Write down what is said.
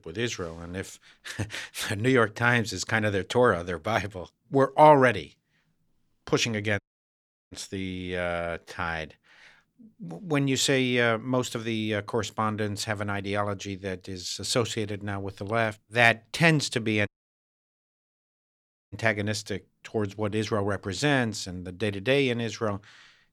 with Israel. And if the New York Times is kind of their Torah, their Bible, we're already pushing against the uh, tide. When you say uh, most of the uh, correspondents have an ideology that is associated now with the left, that tends to be antagonistic towards what Israel represents and the day to day in Israel,